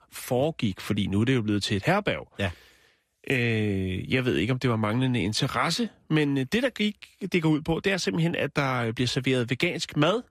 foregik, fordi nu er det jo blevet til et herbærg. Ja jeg ved ikke, om det var manglende interesse, men det, der gik, det går ud på, det er simpelthen, at der bliver serveret vegansk mad